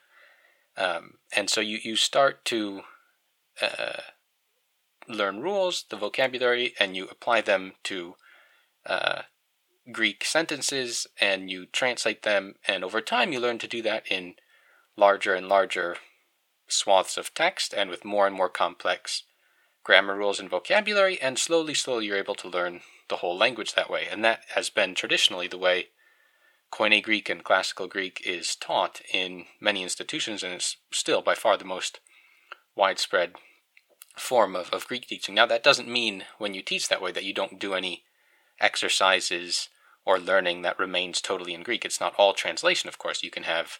um, and so you you start to uh, learn rules, the vocabulary, and you apply them to uh, Greek sentences, and you translate them, and over time you learn to do that in larger and larger swaths of text, and with more and more complex grammar rules and vocabulary, and slowly, slowly, you're able to learn. The whole language that way. And that has been traditionally the way Koine Greek and Classical Greek is taught in many institutions. And it's still by far the most widespread form of, of Greek teaching. Now, that doesn't mean when you teach that way that you don't do any exercises or learning that remains totally in Greek. It's not all translation, of course. You can have